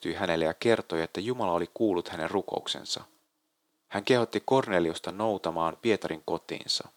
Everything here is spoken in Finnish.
hänelle ja kertoi, että Jumala oli kuullut hänen rukouksensa. Hän kehotti Korneliusta noutamaan Pietarin kotiinsa.